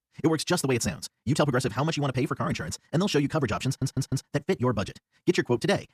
It works just the way it sounds. You tell Progressive how much you want to pay for car insurance, and they'll show you coverage options that fit your budget. Get your quote today